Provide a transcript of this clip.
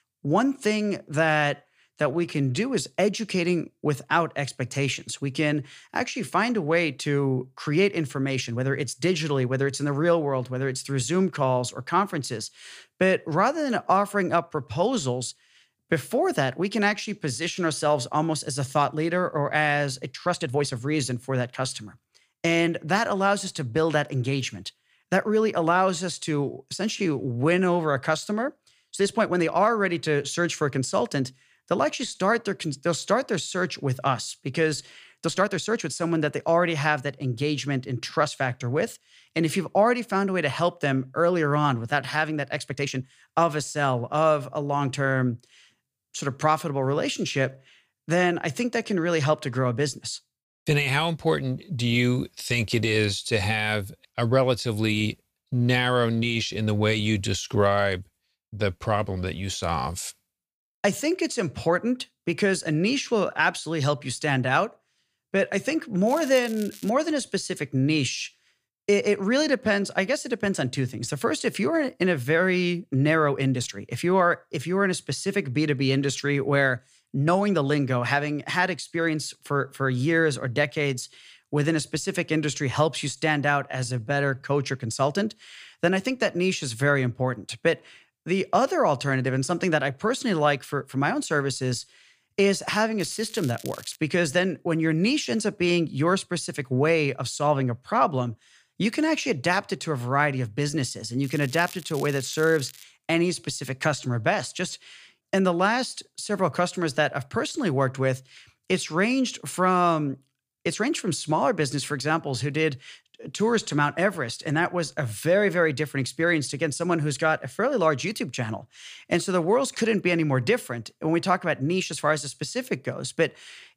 one thing that that we can do is educating without expectations. We can actually find a way to create information, whether it's digitally, whether it's in the real world, whether it's through Zoom calls or conferences. But rather than offering up proposals, before that, we can actually position ourselves almost as a thought leader or as a trusted voice of reason for that customer. And that allows us to build that engagement. That really allows us to essentially win over a customer. So, this point, when they are ready to search for a consultant, They'll actually start their, they'll start their search with us because they'll start their search with someone that they already have that engagement and trust factor with. And if you've already found a way to help them earlier on without having that expectation of a sell, of a long term sort of profitable relationship, then I think that can really help to grow a business. Vinay, how important do you think it is to have a relatively narrow niche in the way you describe the problem that you solve? i think it's important because a niche will absolutely help you stand out but i think more than more than a specific niche it, it really depends i guess it depends on two things the first if you're in a very narrow industry if you are if you are in a specific b2b industry where knowing the lingo having had experience for for years or decades within a specific industry helps you stand out as a better coach or consultant then i think that niche is very important but the other alternative, and something that I personally like for, for my own services, is having a system that works. Because then when your niche ends up being your specific way of solving a problem, you can actually adapt it to a variety of businesses and you can adapt it to a way that serves any specific customer best. Just in the last several customers that I've personally worked with, it's ranged from it's ranged from smaller business, for example, who did tours to Mount Everest. And that was a very, very different experience to get someone who's got a fairly large YouTube channel. And so the worlds couldn't be any more different when we talk about niche as far as the specific goes. But